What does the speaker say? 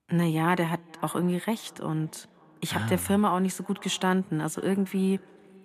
na ja, der hat auch irgendwie recht und ich habe ah. der Firma auch nicht so gut gestanden, also irgendwie